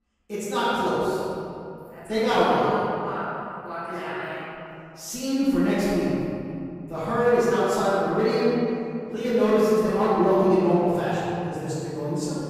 it's not close. That's they got a gotta long walk, walk walking yeah. that way. Scene for next week. The herd is outside of Meridian. Leah notices they aren't walking in normal fashion because they're, they're going in a